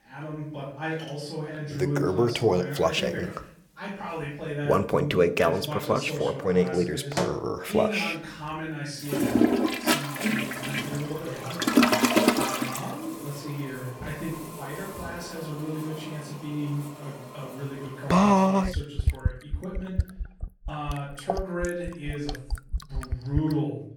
Adam, but I also had Druid Class on there. I think the. Car- i probably play that m- as much as sorcerer class i just being an uncommon i see it somehow being printed a little bit yeah. more um yep. let's see here i think fighter class has a really good chance of being a, a really good card that's where it searches for equipment uh turgrid is a f- brutal